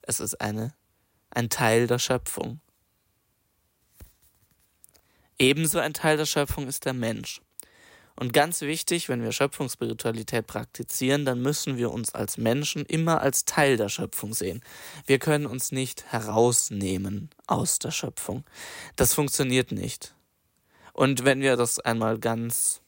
es ist eine, ein Teil der Schöpfung. Ebenso ein Teil der Schöpfung ist der Mensch. Und ganz wichtig, wenn wir Schöpfungsspiritualität praktizieren, dann müssen wir uns als Menschen immer als Teil der Schöpfung sehen. Wir können uns nicht herausnehmen aus der Schöpfung. Das funktioniert nicht. Und wenn wir das einmal ganz